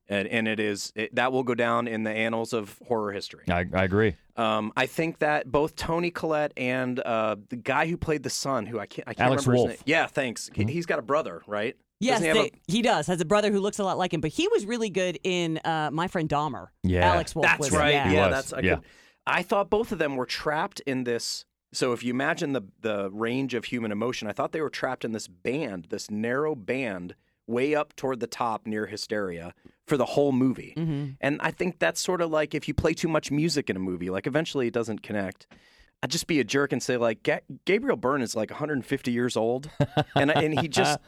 and, and it is it, that will go down in the annals of horror history. I, I agree. Um, I think that both Tony Collette and uh, the guy who played the son, who I can't, I can't Alex remember his name. Yeah, thanks. Mm-hmm. He, he's got a brother, right? Yes, he, have they, a... he does. Has a brother who looks a lot like him, but he was really good in uh, My Friend Dahmer. Yeah, yeah. Alex Wolf. That's was, right. Yeah, yeah was. that's I yeah. Could, I thought both of them were trapped in this. So if you imagine the the range of human emotion, I thought they were trapped in this band, this narrow band, way up toward the top near hysteria for the whole movie. Mm-hmm. And I think that's sort of like if you play too much music in a movie, like eventually it doesn't connect. I'd just be a jerk and say like Gabriel Byrne is like 150 years old, and I, and he just